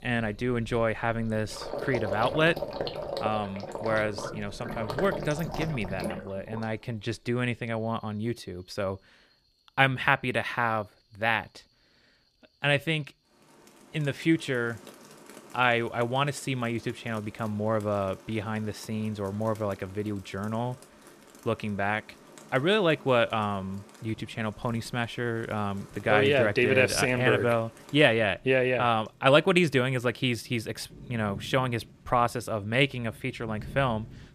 and I do enjoy having this creative outlet um whereas you know sometimes work doesn't give me that outlet and I can just do anything I want on YouTube so I'm happy to have that and I think in the future I, I want to see my YouTube channel become more of a behind the scenes or more of a, like a video journal. Looking back, I really like what um, YouTube channel Pony Smasher, um, the guy oh, yeah, who directed David F. Annabelle. Yeah, yeah, yeah, yeah. Um, I like what he's doing is like he's he's ex, you know showing his process of making a feature length film.